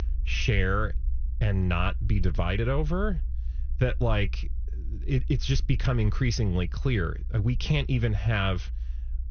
share and not be divided over that, like, it, it's just become increasingly clear. We can't even have.